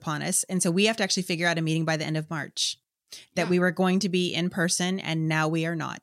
us, and so we have to actually figure out a meeting by the end of March that yeah. we were going to be in person, and now we are